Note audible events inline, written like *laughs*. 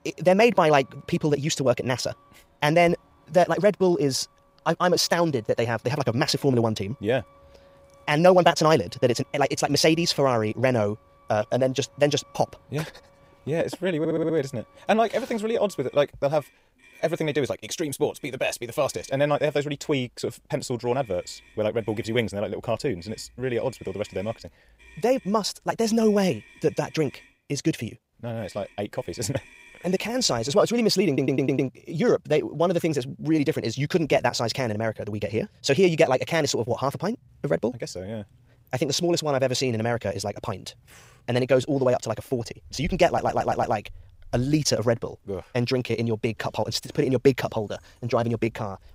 they're made by like people that used to work at NASA and then that like Red Bull is, I, I'm astounded that they have they have like a massive Formula One team. Yeah. And no one bats an eyelid that it's an like it's like Mercedes, Ferrari, Renault, uh, and then just then just pop. Yeah. Yeah, it's really *laughs* weird, isn't it? And like everything's really at odds with it. Like they'll have. Everything they do is like extreme sports, be the best, be the fastest. And then, like, they have those really twee sort of pencil drawn adverts where, like, Red Bull gives you wings and they're like little cartoons. And it's really at odds with all the rest of their marketing. They must, like, there's no way that that drink is good for you. No, no, it's like eight coffees, isn't it? And the can size as well, it's really misleading. Europe, they one of the things that's really different is you couldn't get that size can in America that we get here. So, here you get like a can is sort of what, half a pint of Red Bull? I guess so, yeah. I think the smallest one I've ever seen in America is like a pint. And then it goes all the way up to like a 40. So, you can get like a litre of Red Bull Ugh. and drink it in your big cup holder and st- put it in your big cup holder. And driving your big car